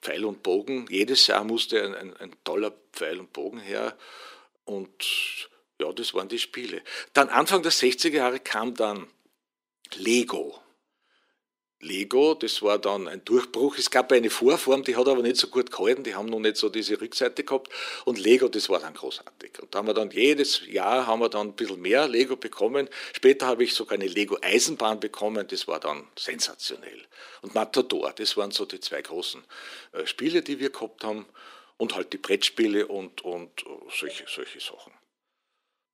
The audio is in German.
Pfeil und Bogen. Jedes Jahr musste ein, ein, ein toller Pfeil und Bogen her. Und ja, das waren die Spiele. Dann Anfang der 60er Jahre kam dann Lego. Lego, das war dann ein Durchbruch. Es gab eine Vorform, die hat aber nicht so gut gehalten, die haben noch nicht so diese Rückseite gehabt. Und Lego, das war dann großartig. Und da haben wir dann jedes Jahr haben wir dann ein bisschen mehr Lego bekommen. Später habe ich sogar eine Lego Eisenbahn bekommen, das war dann sensationell. Und Matador, das waren so die zwei großen Spiele, die wir gehabt haben. Und halt die Brettspiele und, und solche, solche Sachen.